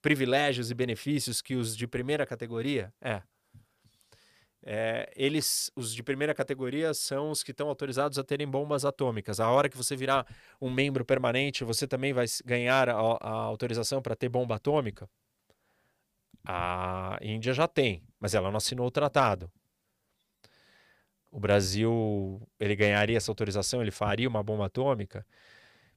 privilégios e benefícios que os de primeira categoria é é, eles, os de primeira categoria, são os que estão autorizados a terem bombas atômicas. A hora que você virar um membro permanente, você também vai ganhar a, a autorização para ter bomba atômica. A Índia já tem, mas ela não assinou o tratado. O Brasil, ele ganharia essa autorização, ele faria uma bomba atômica.